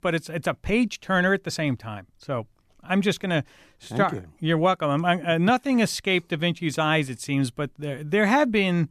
it's it's a page turner at the same time. So I'm just going to start. Thank you. You're welcome. I'm, I'm, uh, nothing escaped Da Vinci's eyes, it seems. But there there have been